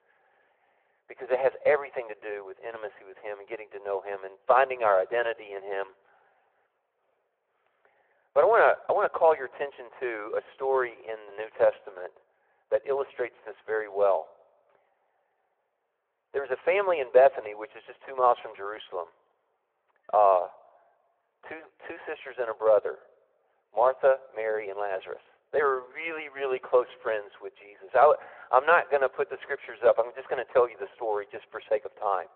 because it has everything to do with intimacy with Him and getting to know Him and finding our identity in Him. But I want to I call your attention to a story in the New Testament that illustrates this very well. There was a family in Bethany, which is just two miles from Jerusalem. Uh, two, two sisters and a brother, Martha, Mary, and Lazarus. They were really, really close friends with Jesus. I, I'm not going to put the scriptures up. I'm just going to tell you the story just for sake of time,